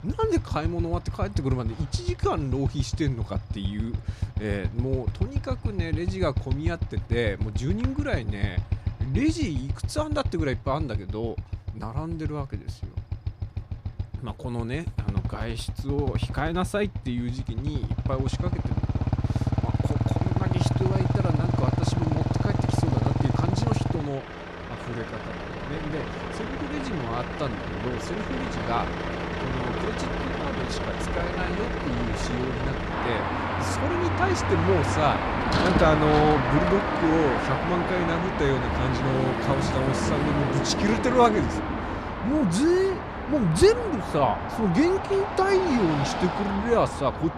なんで買い物終わって帰ってくるまで1時間浪費してんのかっていう、えー、もうとにかくねレジが混み合っててもう10人ぐらいねレジいくつあんだってぐらいいっぱいあるんだけど並んでるわけですよ。まあ、このねあの外出を控えなさいっていう時期にいっぱい押しかけてるのが、まあ、こ,こんだけ人がいたらなんか私も持って帰ってきそうだなっていう感じの人のあふれ方のねでセルフレジもあったんだけどセルフレジがそのクレジットカードしか使えないよっていう仕様になっててそれに対してもうさなんかあのブルドッグを100万回殴ったような感じの顔したおっさんがもうぶち切れてるわけですよも。もう全部さ、その現金対応にしてくれりゃこっ